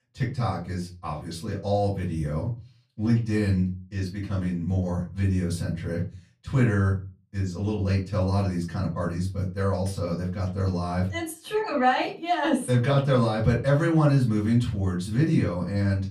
TikTok is obviously all video. LinkedIn is becoming more video centric. Twitter is a little late to a lot of these kind of parties, but they're also, they've got their live. It's true, right? Yes. They've got their live, but everyone is moving towards video. And